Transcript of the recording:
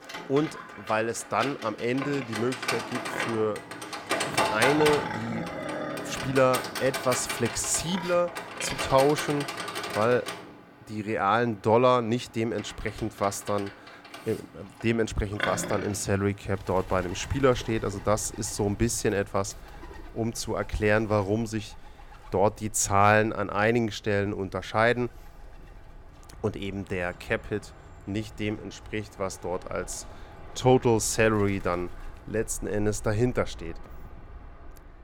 und weil es dann am Ende die Möglichkeit gibt für Vereine, die Spieler etwas flexibler zu tauschen, weil die realen Dollar nicht dementsprechend was dann Dementsprechend, was dann im Salary CAP dort bei dem Spieler steht. Also das ist so ein bisschen etwas, um zu erklären, warum sich dort die Zahlen an einigen Stellen unterscheiden und eben der Cap-Hit nicht dem entspricht, was dort als Total-Salary dann letzten Endes dahinter steht.